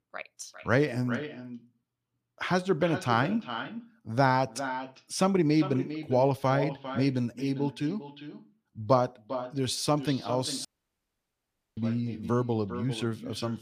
Right. Right. And has there been a time that somebody may have been qualified, may have been able to, but there's something else? maybe verbal abuse or of some